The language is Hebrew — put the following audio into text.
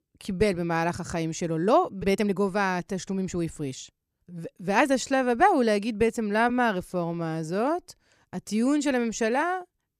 קיבל במהלך החיים שלו, לא בעצם לגובה התשלומים שהוא הפריש. ואז השלב הבא הוא להגיד בעצם למה הרפורמה הזאת, הטיעון של הממשלה